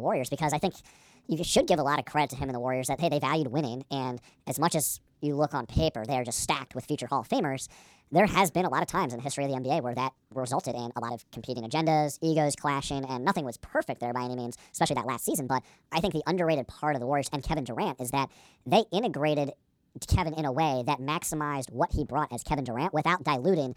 warriors because i think you should give a lot of credit to him and the Warriors that, hey, they valued winning. And as much as you look on paper, they are just stacked with future Hall of Famers. There has been a lot of times in the history of the NBA where that resulted in a lot of competing agendas, egos clashing, and nothing was perfect there by any means, especially that last season. But I think the underrated part of the Warriors and Kevin Durant is that they integrated. Kevin in a way that maximized what he brought as Kevin Durant without diluting